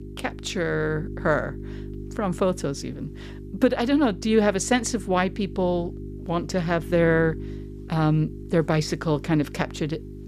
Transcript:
capture her from photos, even. But I don't know. Do you have a sense of why people want to have their um, their bicycle kind of captured